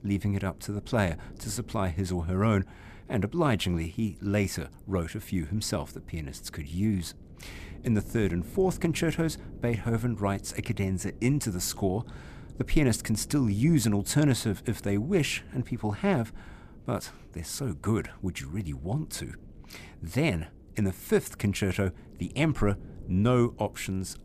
leaving it up to the player to supply his or her own. And obligingly, he later wrote a few himself that pianists could use. In the third and fourth concertos, Beethoven writes a cadenza into the score. The pianist can still use an alternative if they wish, and people have, but they're so good, would you really want to? Then, in the fifth concerto, The Emperor, no options